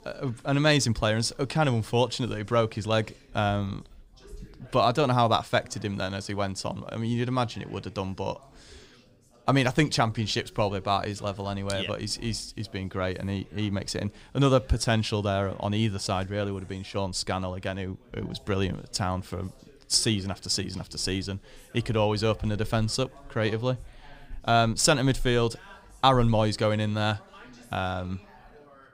a, a, an amazing player. it's kind of unfortunately he broke his leg. Um, but i don't know how that affected him then as he went on. i mean, you'd imagine it would have done. but i mean, i think championships probably about his level anyway. Yeah. but he's, he's, he's been great and he, he makes it in. another potential there on either side, really, would have been sean scannell again, who, who was brilliant at the town for season after season after season. he could always open the defence up creatively. Um, centre midfield, aaron moyes going in there, um,